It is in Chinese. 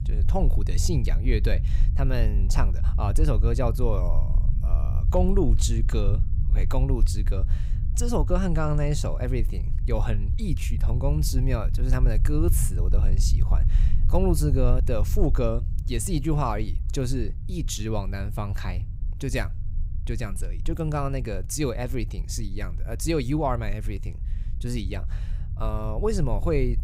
就是痛苦的信仰乐队，他们唱的啊、呃。这首歌叫做呃《公路之歌》。OK，《公路之歌》这首歌和刚刚那一首《Everything》有很异曲同工之妙，就是他们的歌词我都很喜欢。《公路之歌》的副歌。也是一句话而已，就是一直往南方开，就这样，就这样子而已，就跟刚刚那个只有 everything 是一样的，呃，只有 you are my everything 就是一样。呃，为什么会